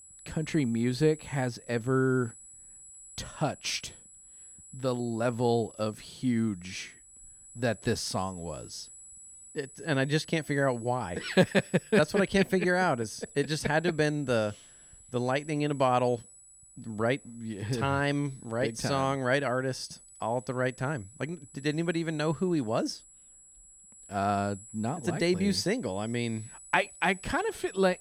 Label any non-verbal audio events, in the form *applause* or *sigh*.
Country music Has ever Touched The level Of huge That this song was it, And I just can't figure out why *laughs* That's what I can't figure out Is it just had to have been the The lightning in a bottle Right time Right Big song time. Right artist All at the right time Like did anybody even know who he was? uh not it's likely. a debut single i mean i i kind of feel